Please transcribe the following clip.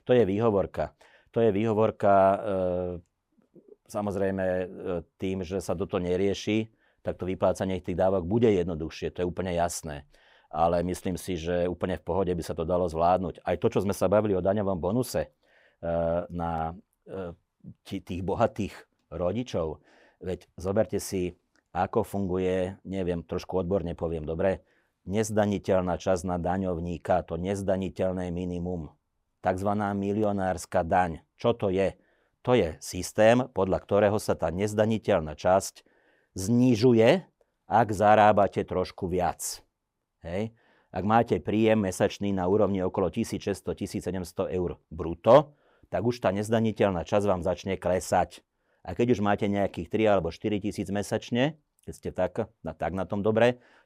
to je výhovorka. To je výhovorka e, samozrejme e, tým, že sa toto nerieši, tak to vyplácanie tých dávok bude jednoduchšie, to je úplne jasné. Ale myslím si, že úplne v pohode by sa to dalo zvládnuť. Aj to, čo sme sa bavili o daňovom bonuse na t- tých bohatých rodičov, veď zoberte si, ako funguje, neviem, trošku odborne poviem, dobre, nezdaniteľná časť na daňovníka, to nezdaniteľné minimum, tzv. milionárska daň. Čo to je? To je systém, podľa ktorého sa tá nezdaniteľná časť znižuje, ak zarábate trošku viac. Hej. Ak máte príjem mesačný na úrovni okolo 1600-1700 eur bruto, tak už tá nezdaniteľná čas vám začne klesať. A keď už máte nejakých 3 alebo 4 tisíc mesačne, keď ste tak na, tak na tom dobre,